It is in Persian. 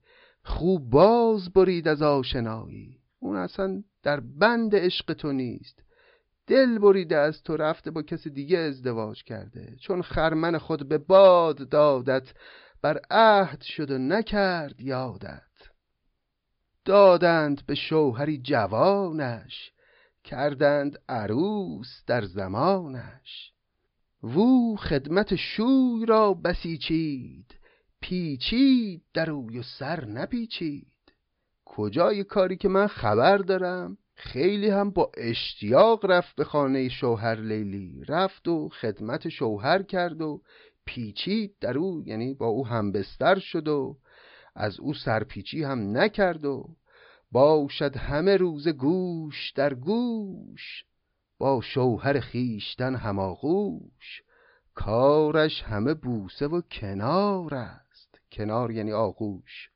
خوب باز برید از آشنایی اون اصلا در بند عشق تو نیست دل بریده از تو رفته با کسی دیگه ازدواج کرده چون خرمن خود به باد دادت بر عهد شد و نکرد یادت دادند به شوهری جوانش کردند عروس در زمانش وو خدمت شوی را بسیچید پیچید در و سر نپیچید کجای کاری که من خبر دارم خیلی هم با اشتیاق رفت به خانه شوهر لیلی رفت و خدمت شوهر کرد و پیچید در او یعنی با او همبستر شد و از او سرپیچی هم نکرد و باشد همه روز گوش در گوش با شوهر خیشتن هم آغوش کارش همه بوسه و کنار است کنار یعنی آغوش